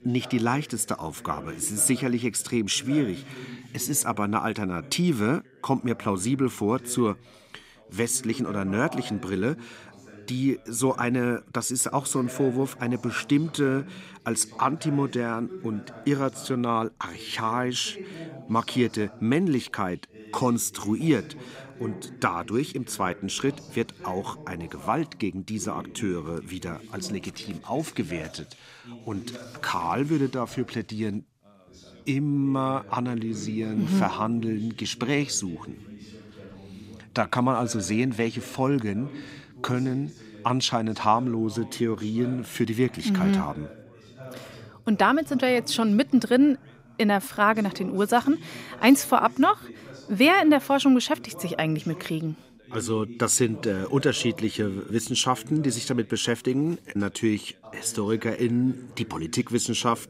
nicht die leichteste Aufgabe, es ist sicherlich extrem schwierig, es ist aber eine Alternative, kommt mir plausibel vor, zur Westlichen oder nördlichen Brille, die so eine, das ist auch so ein Vorwurf, eine bestimmte als antimodern und irrational archaisch markierte Männlichkeit konstruiert. Und dadurch im zweiten Schritt wird auch eine Gewalt gegen diese Akteure wieder als legitim aufgewertet. Und Karl würde dafür plädieren: immer analysieren, mhm. verhandeln, Gespräch suchen. Da kann man also sehen, welche Folgen können anscheinend harmlose Theorien für die Wirklichkeit mhm. haben. Und damit sind wir jetzt schon mittendrin in der Frage nach den Ursachen. Eins vorab noch: Wer in der Forschung beschäftigt sich eigentlich mit Kriegen? Also, das sind äh, unterschiedliche Wissenschaften, die sich damit beschäftigen: natürlich HistorikerInnen, die Politikwissenschaft,